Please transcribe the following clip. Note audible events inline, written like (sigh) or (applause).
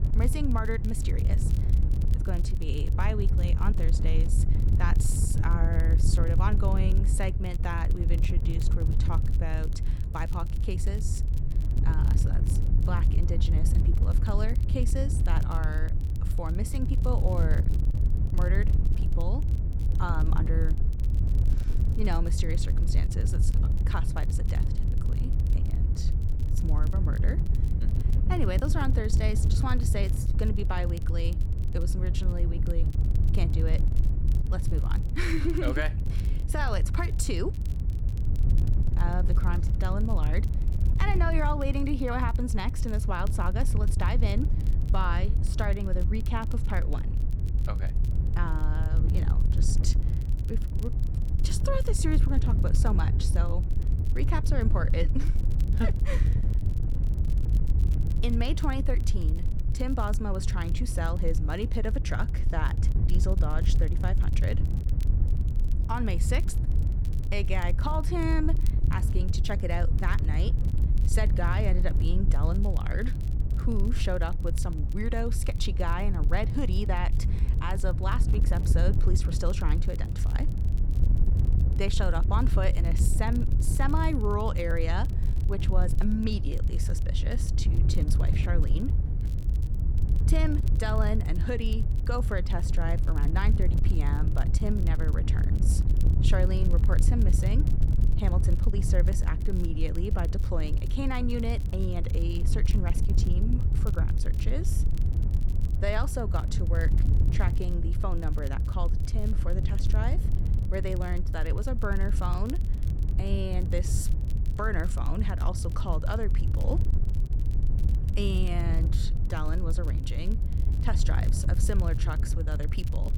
missing, murdered, mysterious is going to be biweekly on Thursdays. That's our sort of ongoing segment that we've introduced, where we talk about BIPOC cases. Uh, so that's Black, Indigenous, and People of Color cases that are for missing people or murdered people. Um, under, you know, mysterious circumstances. It's classified as a death, typically, and it's more of a murder. Mm-hmm. Anyway, those are on Thursdays. Just wanted to say it's going to be bi-weekly. It was originally weekly. Can't do it. Let's move on. (laughs) okay. So, it's part two of The Crimes of Dylan Millard, and I know you're all waiting to hear what happens next in this wild saga, so let's dive in by starting with a recap of part one. Okay. Uh, you know, just we've, we're, just throughout this series, we're going to talk about so much. So, recaps are important. (laughs) huh. In May 2013, Tim Bosma was trying to sell his money pit of a truck, that diesel Dodge 3500. On May 6th, a guy called him asking to check it out that night. Said guy ended up being Dylan Millard who showed up with some weirdo sketchy guy in a red hoodie that as of last week's episode police were still trying to identify. They showed up on foot in a sem- semi-rural area which was immediately suspicious to Tim's wife Charlene. Mm-hmm. Tim, Dylan and Hoodie go for a test drive around 9:30 p.m. but Tim never returns. Charlene reports him missing. Hamilton Police Service act immediately by deploying a canine unit and a search and rescue team for ground searches. They also got to work tracking the phone number that called Tim for the test drive, where they learned that it was a burner phone, and this burner phone had also called other people. And Dallin was arranging test drives of similar trucks with other people.